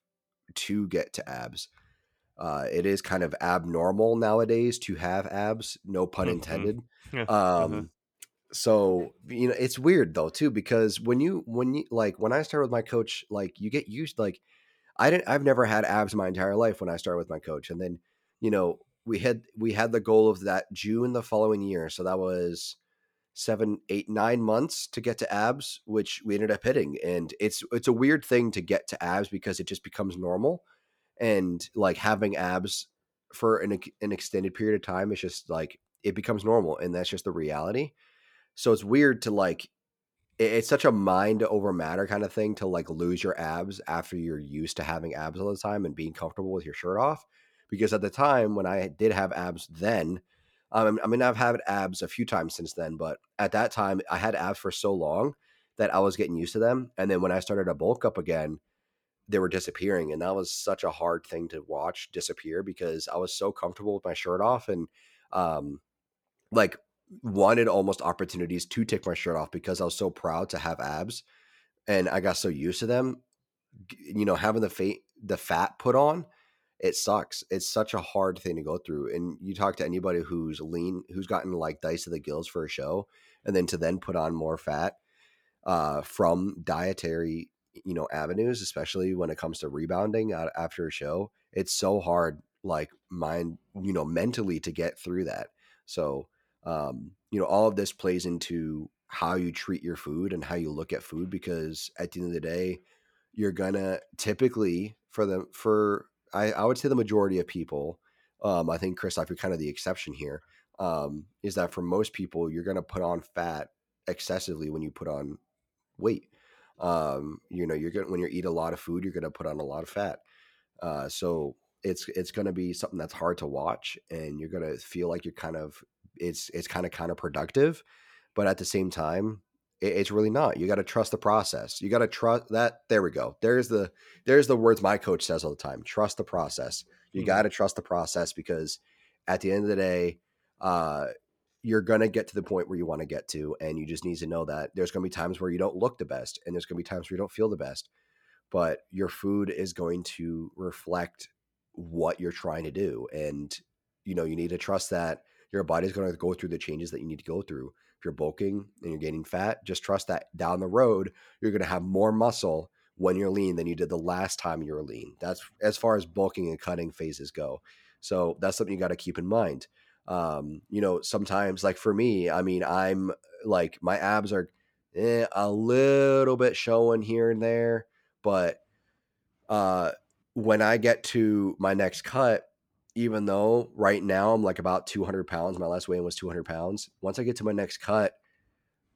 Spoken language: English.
to get to abs uh, it is kind of abnormal nowadays to have abs no pun mm-hmm. intended yeah. um, mm-hmm. so you know it's weird though too because when you when you like when i started with my coach like you get used like i didn't i've never had abs in my entire life when i started with my coach and then you know we had we had the goal of that June the following year, so that was seven, eight, nine months to get to abs, which we ended up hitting. And it's it's a weird thing to get to abs because it just becomes normal, and like having abs for an, an extended period of time, it's just like it becomes normal, and that's just the reality. So it's weird to like it's such a mind over matter kind of thing to like lose your abs after you're used to having abs all the time and being comfortable with your shirt off. Because at the time when I did have abs, then, um, I mean, I've had abs a few times since then, but at that time I had abs for so long that I was getting used to them. And then when I started to bulk up again, they were disappearing. And that was such a hard thing to watch disappear because I was so comfortable with my shirt off and um, like wanted almost opportunities to take my shirt off because I was so proud to have abs and I got so used to them, you know, having the fat put on it sucks it's such a hard thing to go through and you talk to anybody who's lean who's gotten like dice of the gills for a show and then to then put on more fat uh, from dietary you know avenues especially when it comes to rebounding out after a show it's so hard like mind you know mentally to get through that so um, you know all of this plays into how you treat your food and how you look at food because at the end of the day you're gonna typically for the for I, I would say the majority of people, um, I think Christoph, you're kind of the exception here um, is that for most people you're gonna put on fat excessively when you put on weight. Um, you know you're getting, when you eat a lot of food, you're gonna put on a lot of fat. Uh, so it's it's gonna be something that's hard to watch and you're gonna feel like you're kind of it's it's kind of kind of productive but at the same time, it's really not. You got to trust the process. You got to trust that. There we go. There's the there's the words my coach says all the time. Trust the process. Mm-hmm. You got to trust the process because at the end of the day, uh, you're going to get to the point where you want to get to, and you just need to know that there's going to be times where you don't look the best, and there's going to be times where you don't feel the best, but your food is going to reflect what you're trying to do, and you know you need to trust that. Your body's gonna to to go through the changes that you need to go through. If you're bulking and you're gaining fat, just trust that down the road, you're gonna have more muscle when you're lean than you did the last time you were lean. That's as far as bulking and cutting phases go. So that's something you gotta keep in mind. Um, you know, sometimes, like for me, I mean, I'm like, my abs are eh, a little bit showing here and there, but uh, when I get to my next cut, even though right now i'm like about 200 pounds my last weighing was 200 pounds once i get to my next cut